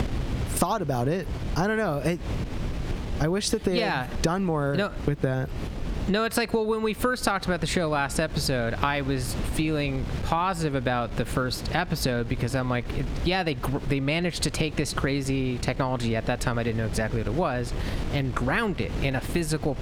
thought about it. I don't know. It I wish that they yeah. had done more no. with that. No, it's like, well, when we first talked about the show last episode, I was feeling positive about the first episode because I'm like, it, yeah, they, gr- they managed to take this crazy technology at that time. I didn't know exactly what it was and ground it in a physical